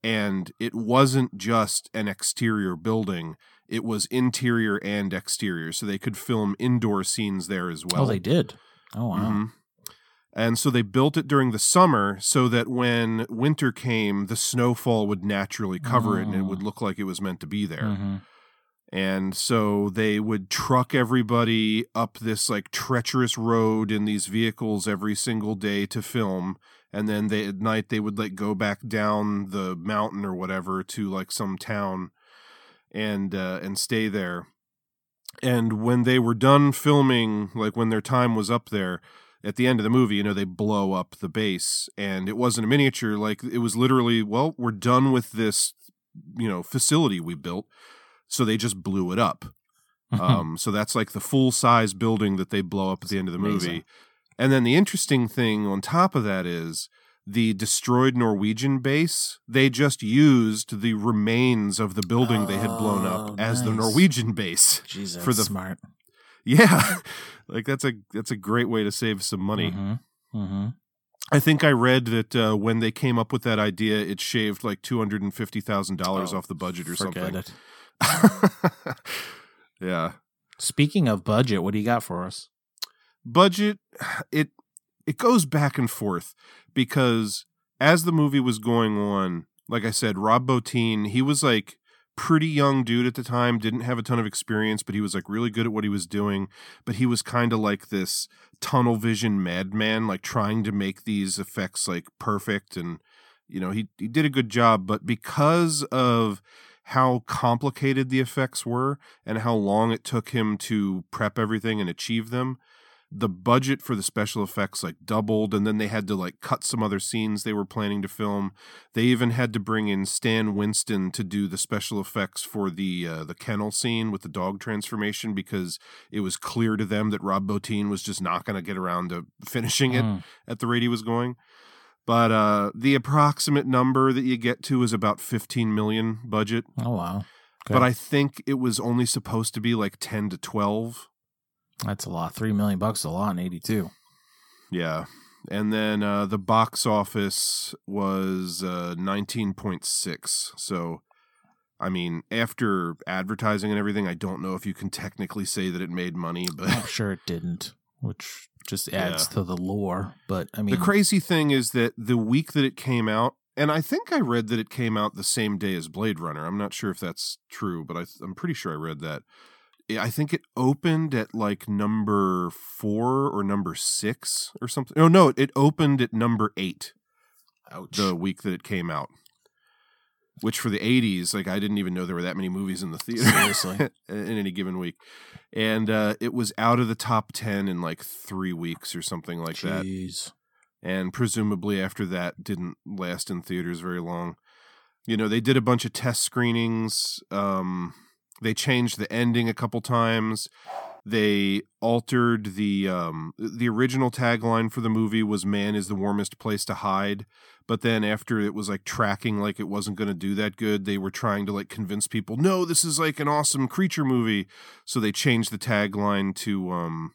and it wasn't just an exterior building it was interior and exterior so they could film indoor scenes there as well oh they did oh wow mm-hmm. and so they built it during the summer so that when winter came the snowfall would naturally cover oh. it and it would look like it was meant to be there mm-hmm. And so they would truck everybody up this like treacherous road in these vehicles every single day to film and then they at night they would like go back down the mountain or whatever to like some town and uh, and stay there. And when they were done filming, like when their time was up there, at the end of the movie, you know they blow up the base and it wasn't a miniature, like it was literally, well, we're done with this, you know, facility we built. So they just blew it up. Um, so that's like the full size building that they blow up at that's the end of the amazing. movie. And then the interesting thing on top of that is the destroyed Norwegian base. They just used the remains of the building oh, they had blown up nice. as the Norwegian base Jesus. for the smart. F- yeah, like that's a that's a great way to save some money. Mm-hmm. Mm-hmm. I think I read that uh, when they came up with that idea, it shaved like two hundred and fifty thousand oh, dollars off the budget or something. It. yeah speaking of budget, what do you got for us budget it It goes back and forth because, as the movie was going on, like I said, Rob bottin he was like pretty young dude at the time, didn't have a ton of experience, but he was like really good at what he was doing, but he was kind of like this tunnel vision madman, like trying to make these effects like perfect, and you know he he did a good job, but because of how complicated the effects were, and how long it took him to prep everything and achieve them. The budget for the special effects like doubled, and then they had to like cut some other scenes they were planning to film. They even had to bring in Stan Winston to do the special effects for the uh, the kennel scene with the dog transformation because it was clear to them that Rob Bottin was just not going to get around to finishing mm. it at the rate he was going. But uh, the approximate number that you get to is about 15 million budget. Oh wow. Good. But I think it was only supposed to be like 10 to 12. That's a lot. 3 million bucks a lot in 82. Yeah. And then uh, the box office was uh 19.6. So I mean, after advertising and everything, I don't know if you can technically say that it made money, but I'm sure it didn't, which Just adds to the lore. But I mean, the crazy thing is that the week that it came out, and I think I read that it came out the same day as Blade Runner. I'm not sure if that's true, but I'm pretty sure I read that. I think it opened at like number four or number six or something. Oh, no, it opened at number eight the week that it came out which for the 80s like i didn't even know there were that many movies in the theaters in any given week and uh it was out of the top 10 in like three weeks or something like Jeez. that and presumably after that didn't last in theaters very long you know they did a bunch of test screenings um they changed the ending a couple times they altered the um the original tagline for the movie was man is the warmest place to hide but then after it was like tracking, like it wasn't going to do that good. They were trying to like convince people, no, this is like an awesome creature movie. So they changed the tagline to um